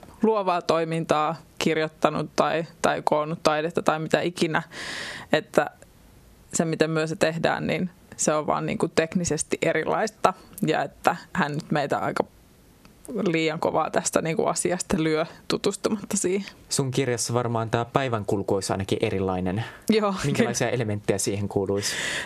luovaa toimintaa, kirjoittanut tai, tai koonnut taidetta tai mitä ikinä. Että se, mitä myös tehdään, niin se on vaan niin kuin teknisesti erilaista ja että hän nyt meitä aika liian kovaa tästä niin kuin asiasta lyö tutustumatta siihen. Sun kirjassa varmaan tämä päivän kulku ainakin erilainen. Joo. Minkälaisia kyllä. elementtejä siihen kuuluisi?